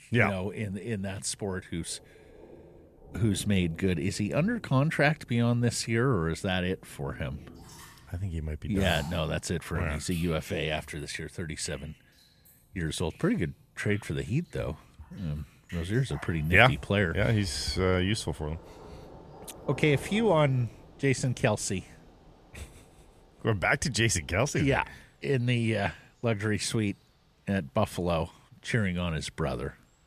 you yeah. know in, in that sport who's who's made good is he under contract beyond this year or is that it for him i think he might be done. yeah no that's it for him yeah. he's a ufa after this year 37 years old pretty good trade for the heat though um, those years are pretty nifty yeah. player. Yeah, he's uh, useful for them. Okay, a few on Jason Kelsey. Going back to Jason Kelsey. Yeah. Man. In the uh, luxury suite at Buffalo, cheering on his brother.